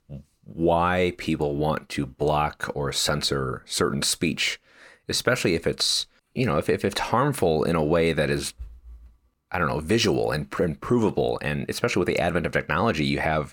why people want to block or censor certain speech, especially if it's, you know, if if it's harmful in a way that is I don't know, visual and, and provable and especially with the advent of technology, you have